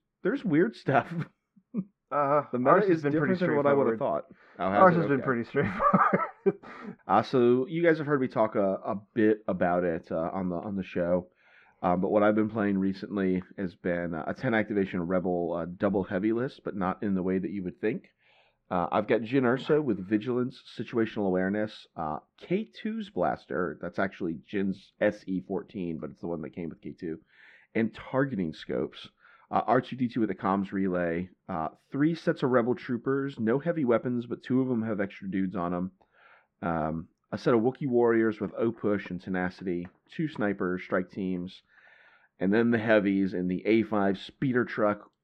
there's weird stuff. Uh, the most has, is been, pretty than oh, has, ours has okay. been pretty straightforward what i would have thought has been uh, pretty straightforward so you guys have heard me talk a, a bit about it uh, on the on the show uh, but what i've been playing recently has been uh, a 10 activation rebel uh, double heavy list but not in the way that you would think uh, i've got jin ursa with vigilance situational awareness uh, k2's blaster that's actually jin's se14 but it's the one that came with k2 and targeting scopes uh, R2D2 with a comms relay, uh, three sets of rebel troopers, no heavy weapons, but two of them have extra dudes on them. Um, a set of Wookiee warriors with O push and tenacity, two snipers, strike teams, and then the heavies in the A5 speeder truck